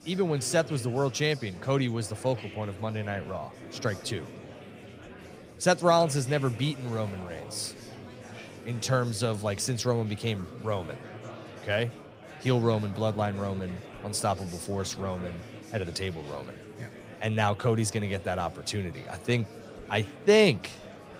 Even when Seth was the world champion, Cody was the focal point of Monday Night Raw. Strike two. Seth Rollins has never beaten Roman Reigns in terms of like since Roman became Roman. Okay. Heel Roman, bloodline Roman. Unstoppable force, Roman head of the table, Roman. Yeah, and now Cody's going to get that opportunity. I think, I think